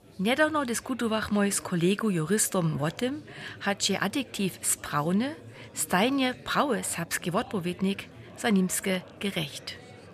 Netano diskutowach mojs kolegu Juristom Votem, hat sie adjektiv spraune, steinje, praue serbske Wortbewetnik, za Nimske gerecht.